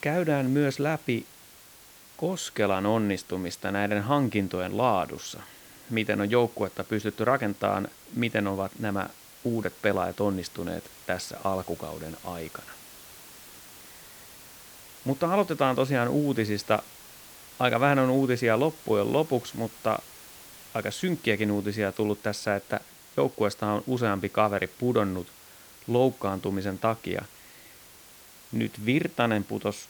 käydään myös läpi Koskelan onnistumista näiden hankintojen laadussa miten on joukkuetta pystytty rakentamaan, miten ovat nämä uudet pelaajat onnistuneet tässä alkukauden aikana. Mutta aloitetaan tosiaan uutisista. Aika vähän on uutisia loppujen lopuksi, mutta aika synkkiäkin uutisia on tullut tässä, että joukkuesta on useampi kaveri pudonnut loukkaantumisen takia. Nyt Virtanen putos